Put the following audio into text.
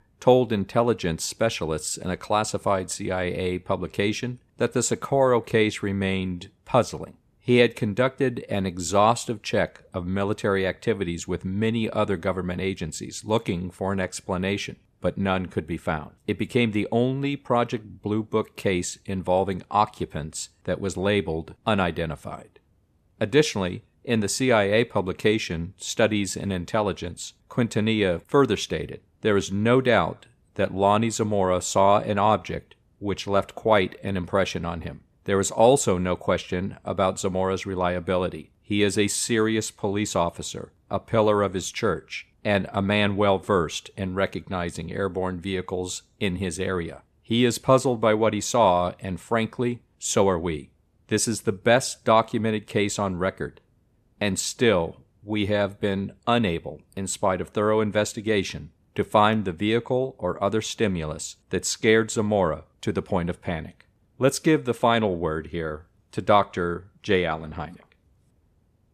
told intelligence specialists in a classified CIA publication that the Socorro case remained puzzling. He had conducted an exhaustive check of military activities with many other government agencies looking for an explanation. But none could be found. It became the only Project Blue Book case involving occupants that was labeled unidentified. Additionally, in the CIA publication, Studies in Intelligence, Quintanilla further stated There is no doubt that Lonnie Zamora saw an object which left quite an impression on him. There is also no question about Zamora's reliability. He is a serious police officer, a pillar of his church. And a man well versed in recognizing airborne vehicles in his area. He is puzzled by what he saw, and frankly, so are we. This is the best documented case on record, and still, we have been unable, in spite of thorough investigation, to find the vehicle or other stimulus that scared Zamora to the point of panic. Let's give the final word here to Dr. J. Allen Heine.